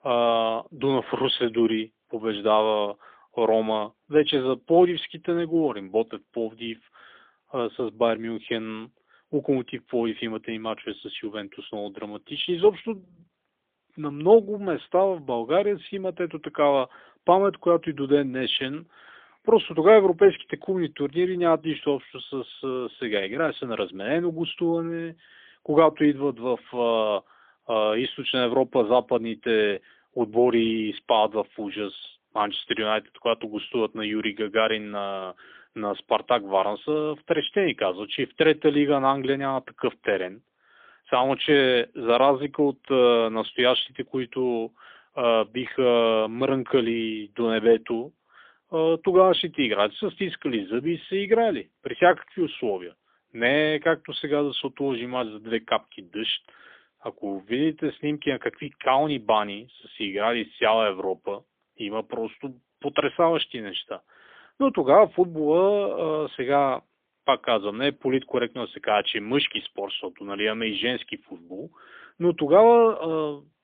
Дунав Русе дори побеждава Рома, вече за Пловдивските не говорим, Ботев Пловдив с Бармюхен, Мюнхен, Лукомотив Пловдив, имате и мачове с Ювентус, много драматични. Изобщо на много места в България си имате ето такава памет, която и до ден днешен. Просто тогава европейските клубни турнири нямат нищо общо с сега. Играе се на разменено гостуване, когато идват в а, а, източна Европа западните Отбори изпадат в ужас. Манчестър Юнайтед, когато гостуват на Юрий Гагарин на, на Спартак, в в ни Казва, че в трета лига на Англия няма такъв терен. Само, че за разлика от а, настоящите, които а, биха мрънкали до небето, тогавашните играчи са стискали зъби и са играли при всякакви условия. Не е както сега да се отложи мач за две капки дъжд. Ако видите снимки на какви кални бани са си играли с цяла Европа, има просто потрясаващи неща. Но тогава футбола, а, сега, пак казвам, не е политкоректно да се казва, че е мъжки спорт, защото нали имаме и женски футбол. Но тогава а,